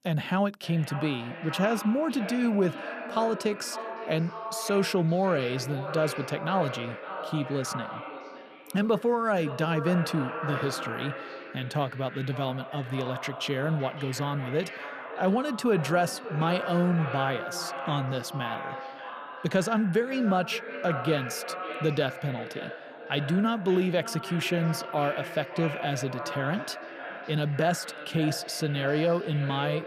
and how it came to be, which has more to do with politics and social mores than it does with technology, keep listening. And before I dive into the history and talk about the development of the electric chair and what goes on with it, I wanted to address my own bias on this matter. Because I'm very much against the death penalty, I do not believe executions are effective as a deterrent in a best case scenario in my